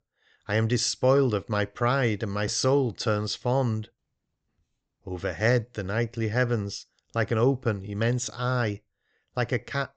I am despoiled of my pride, and my soul turns fond. Overhead, the nightly heavens, like an open, immense eye, like a